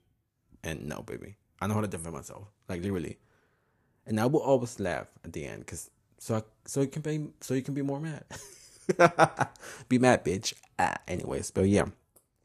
and no, baby, I know how to defend myself, like literally. And I will always laugh at the end, cause so I, so you can be so you can be more mad, be mad, bitch. Ah, anyways, but yeah.